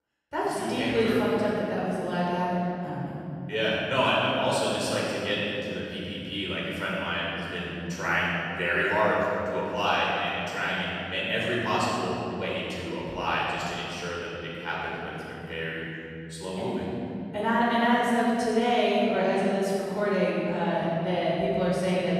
that's deeply fucked up that that was allowed to happen. I don't know. Yeah, no, I've also just like to get into the PPP. Like a friend of mine has been mm-hmm. trying very hard to apply and trying in every possible way to apply just to ensure that it happens, but it's been very slow moving. And and, I, and as of today or as of this recording, uh, that people are saying that